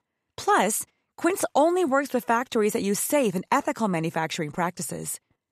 Plus, Quince only works with factories that use safe and ethical manufacturing practices